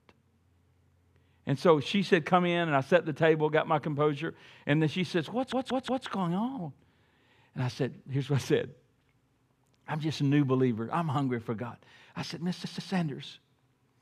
And so she said, Come in, and I set the table, got my composure. And then she says, What's going on? And I said, Here's what I said I'm just a new believer, I'm hungry for God. I said, "Miss Sanders,